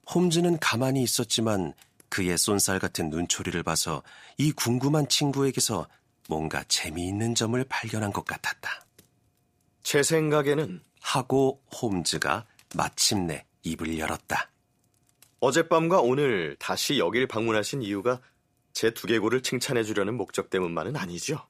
홈즈는 가만히 있었지만 그의 쏜살 같은 눈초리를 봐서 이 궁금한 친구에게서. 뭔가 재미있는 점을 발견한 것 같았다. 제 생각에는 하고 홈즈가 마침내 입을 열었다. 어젯밤과 오늘 다시 여길 방문하신 이유가 제 두개골을 칭찬해 주려는 목적 때문만은 아니지요.